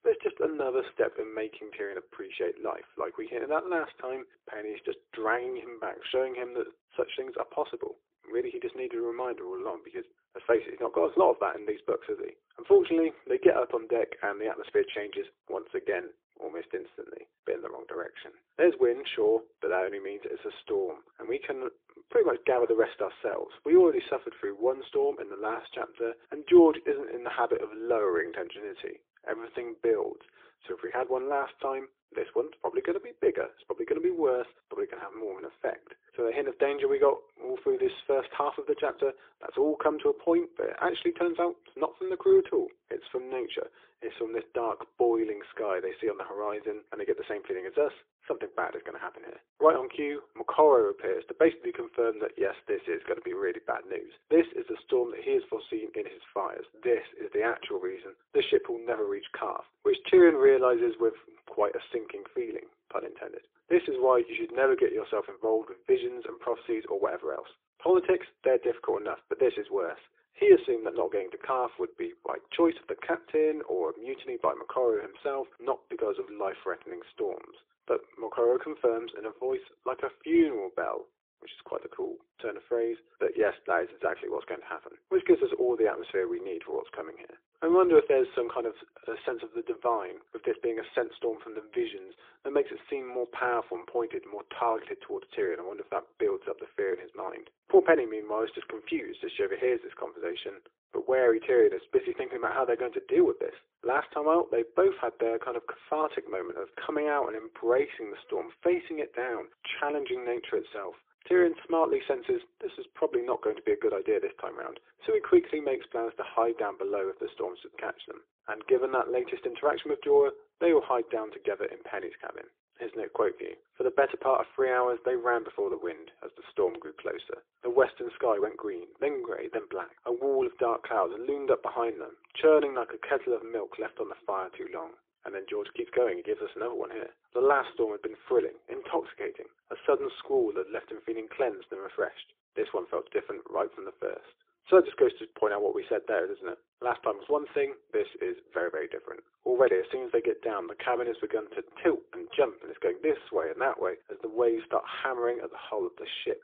but it's just another step in making Tyrion appreciate life. Like we can in that last time, Penny is just dragging him back, showing him that such things are possible. Really, he just needed a reminder all along because let's face it, he's not got a lot of that in these books, has he? Unfortunately, they get up on deck and the atmosphere changes once again, almost instantly, but in the wrong direction. There's wind, sure, but that only means it's a storm, and we can pretty much gather the rest ourselves. We already suffered through one storm in the last chapter, and George isn't in the habit of lowering tensionity. Everything builds, so if we had one last time, this one's probably going to be bigger. It's probably going to be worse. Probably going to have more of an effect. So the hint of danger we got all through this first half of the chapter. That's all come to a point. But it actually turns out it's not from the crew at all. It's from nature. It's from this dark boiling sky they see on the horizon. And they get the same feeling as us. Something bad is going to happen here. Right on cue. Makoro appears to basically confirm that yes this is going to be really bad news. This is the storm that he has foreseen in his fires. This is the actual reason the ship will never reach Carth, Which Tyrion realises with quite a... single thinking feeling, pun intended. This is why you should never get yourself involved with visions and prophecies or whatever else. Politics, they're difficult enough, but this is worse. He assumed that not getting to calf would be by choice of the captain or a mutiny by Makoro himself, not because of life threatening storms. But Mokoro confirms in a voice like a funeral bell which is quite the cool turn of phrase, that yes, that is exactly what's going to happen, which gives us all the atmosphere we need for what's coming here. I wonder if there's some kind of a sense of the divine with this being a scent storm from the visions that makes it seem more powerful and pointed, more targeted towards Tyrion. I wonder if that builds up the fear in his mind. Poor Penny, meanwhile, is just confused as she overhears this conversation. But wary Tyrion is busy thinking about how they're going to deal with this. Last time out, they both had their kind of cathartic moment of coming out and embracing the storm, facing it down, challenging nature itself. Tyrion smartly senses this is probably not going to be a good idea this time round, so he quickly makes plans to hide down below if the storms should catch them. And given that latest interaction with Jorah, they will hide down together in Penny's cabin. Here's no quote view. For, for the better part of three hours they ran before the wind, as the storm grew closer. The western sky went green, then grey, then black. A wall of dark clouds loomed up behind them, churning like a kettle of milk left on the fire too long. And then George keeps going and gives us another one here. The last storm had been thrilling, intoxicating. A sudden squall had left him feeling cleansed and refreshed. This one felt different right from the first. So that just goes to point out what we said there, doesn't it? Last time was one thing. This is very, very different. Already, as soon as they get down, the cabin has begun to tilt and jump, and it's going this way and that way as the waves start hammering at the hull of the ship.